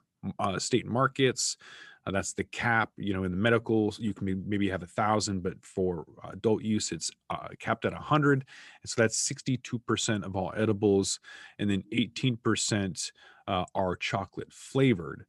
uh, state markets uh, that's the cap, you know. In the medicals, you can maybe have a thousand, but for adult use, it's uh, capped at a hundred. So that's sixty-two percent of all edibles, and then eighteen uh, percent are chocolate flavored.